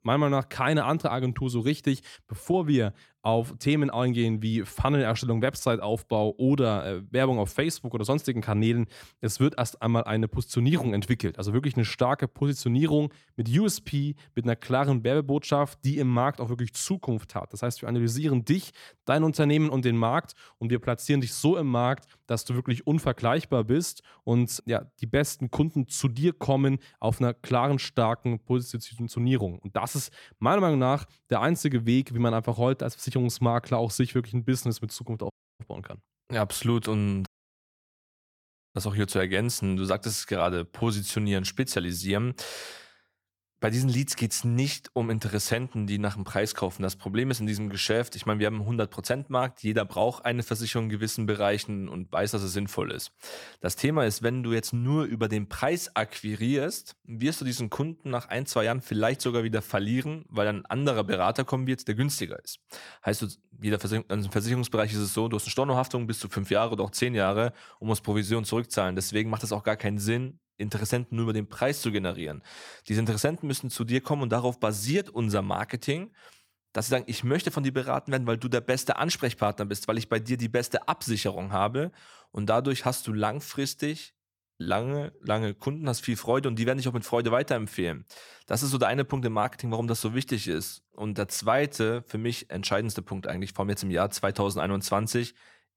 meiner Meinung nach keine andere Agentur so richtig, bevor wir auf Themen eingehen wie Funnel-Erstellung, Website-Aufbau oder Werbung auf Facebook oder sonstigen Kanälen. Es wird erst einmal eine Positionierung entwickelt. Also wirklich eine starke Positionierung mit USP, mit einer klaren Werbebotschaft, die im Markt auch wirklich Zukunft hat. Das heißt, wir analysieren dich, dein Unternehmen und den Markt und wir platzieren dich so im Markt, dass du wirklich unvergleichbar bist und ja, die besten Kunden zu dir kommen auf einer klaren, starken Positionierung. Und das ist meiner Meinung nach der einzige Weg, wie man einfach heute als Sicherungsmakler auch sich wirklich ein Business mit Zukunft aufbauen kann. Ja, absolut. Und das auch hier zu ergänzen: Du sagtest gerade, positionieren, spezialisieren. Bei diesen Leads geht es nicht um Interessenten, die nach dem Preis kaufen. Das Problem ist in diesem Geschäft, ich meine, wir haben einen 100%-Markt, jeder braucht eine Versicherung in gewissen Bereichen und weiß, dass es sinnvoll ist. Das Thema ist, wenn du jetzt nur über den Preis akquirierst, wirst du diesen Kunden nach ein, zwei Jahren vielleicht sogar wieder verlieren, weil dann ein anderer Berater kommen wird, der günstiger ist. Heißt, du, jeder Versicherung, also im Versicherungsbereich ist es so, du hast eine Stornohaftung bis zu fünf Jahre oder auch zehn Jahre und musst Provision zurückzahlen. Deswegen macht das auch gar keinen Sinn. Interessenten nur über den Preis zu generieren. Diese Interessenten müssen zu dir kommen und darauf basiert unser Marketing, dass sie sagen, ich möchte von dir beraten werden, weil du der beste Ansprechpartner bist, weil ich bei dir die beste Absicherung habe und dadurch hast du langfristig lange, lange Kunden, hast viel Freude und die werden dich auch mit Freude weiterempfehlen. Das ist so der eine Punkt im Marketing, warum das so wichtig ist. Und der zweite, für mich entscheidendste Punkt eigentlich, vor allem jetzt im Jahr 2021